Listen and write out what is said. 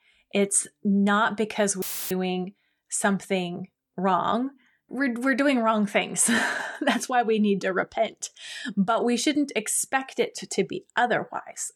it's not because we're doing something wrong. We're, we're doing wrong things. That's why we need to repent. But we shouldn't expect it to, to be otherwise